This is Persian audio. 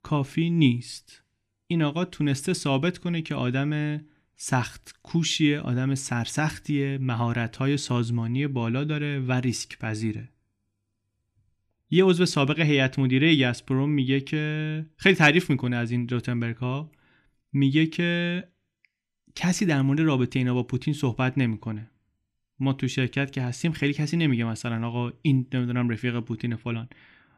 کافی نیست این آقا تونسته ثابت کنه که آدم سخت کوشیه آدم سرسختیه مهارت‌های سازمانی بالا داره و ریسک پذیره یه عضو سابق هیئت مدیره یاسپروم میگه که خیلی تعریف میکنه از این روتنبرگ ها میگه که کسی در مورد رابطه اینا با پوتین صحبت نمیکنه ما تو شرکت که هستیم خیلی کسی نمیگه مثلا آقا این نمیدونم رفیق پوتین فلان